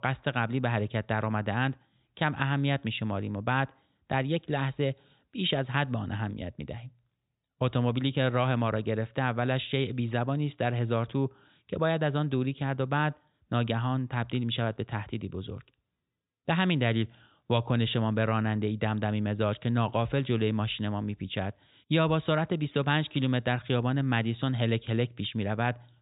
قصد قبلی به حرکت در آمده اند، کم اهمیت می و بعد در یک لحظه بیش از حد به آن اهمیت می اتومبیلی که راه ما را گرفته اولش شیء زبانی است در هزارتو که باید از آن دوری کرد و بعد ناگهان تبدیل می شود به تهدیدی بزرگ به همین دلیل واکنش ما به راننده ای دمدمی مزاج که ناقافل جلوی ماشین ما می پیچد یا با سرعت 25 کیلومتر در خیابان مدیسون هلک هلک پیش میرود